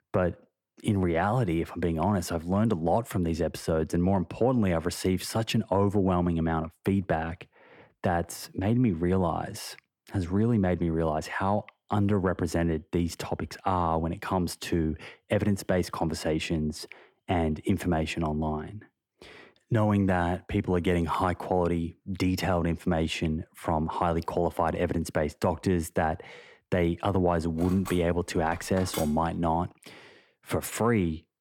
but in reality, if I'm being honest, I've learned a lot from these episodes and more importantly, I've received such an overwhelming amount of feedback that's made me realize has really made me realize how Underrepresented, these topics are when it comes to evidence based conversations and information online. Knowing that people are getting high quality, detailed information from highly qualified evidence based doctors that they otherwise wouldn't be able to access or might not for free